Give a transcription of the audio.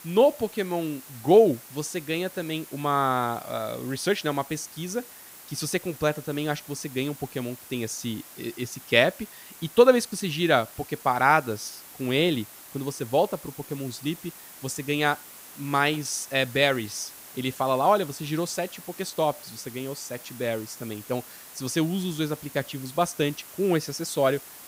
no Pokémon GO, você ganha também uma uh, research, né, uma pesquisa, que se você completa também, eu acho que você ganha um Pokémon que tem esse, esse cap. E toda vez que você gira poke paradas com ele, quando você volta para o Pokémon Sleep, você ganha mais é, berries. Ele fala lá, olha, você girou sete Poké stops você ganhou sete berries também. Então, se você usa os dois aplicativos bastante com esse acessório,